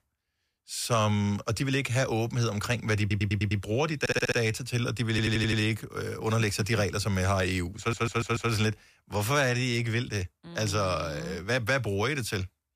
Som, og de vil ikke have åbenhed omkring, hvad de bruger de data til, og de vil ikke øh, underlægge sig de regler, som vi har i EU. Så er det sådan lidt, hvorfor er det, ikke vil det? Mm. Altså, øh, hvad, hvad bruger I det til?